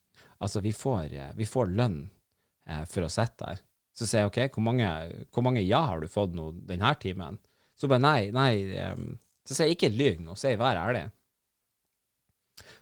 altså, vi får, uh, vi får lønn uh, for å sitte her. Så sier jeg, ok, hvor mange, hvor mange ja har du fått nå denne timen? Så sier hun bare, nei, nei, um, så sier jeg ikke lyv, hun sier vær ærlig.